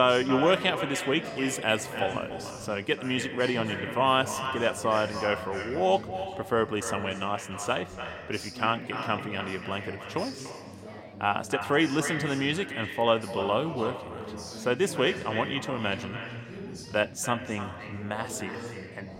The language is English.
your workout for this week is as follows. So, get the music ready on your device, get outside and go for a walk, preferably somewhere nice and safe, but if you can't, get comfy under your blanket of choice. Uh, step three, listen to the music and follow the below workout. So, this week, I want you to imagine. That something massive and